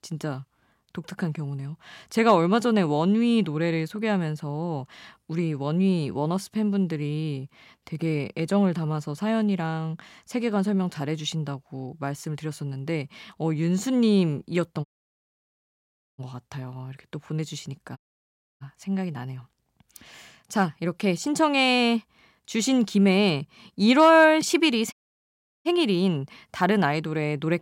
진짜. 독특한 경우네요. 제가 얼마 전에 원위 노래를 소개하면서 우리 원위, 원어스 팬분들이 되게 애정을 담아서 사연이랑 세계관 설명 잘해주신다고 말씀을 드렸었는데, 어, 윤수님이었던 것 같아요. 이렇게 또 보내주시니까 생각이 나네요. 자, 이렇게 신청해 주신 김에 1월 10일이 생일인 다른 아이돌의